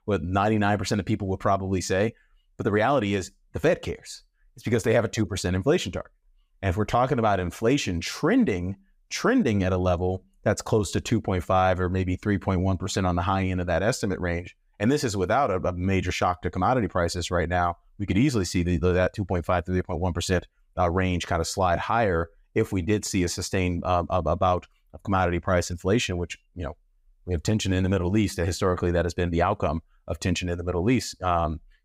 what ninety nine percent of people would probably say. But the reality is the Fed cares. It's because they have a two percent inflation target. If we're talking about inflation trending, trending at a level that's close to 2.5 or maybe 3.1 percent on the high end of that estimate range, and this is without a, a major shock to commodity prices right now, we could easily see the, that 2.5 to 3.1 percent range kind of slide higher if we did see a sustained uh, of, about of commodity price inflation, which you know we have tension in the Middle East. Uh, historically that has been the outcome of tension in the Middle East. Um,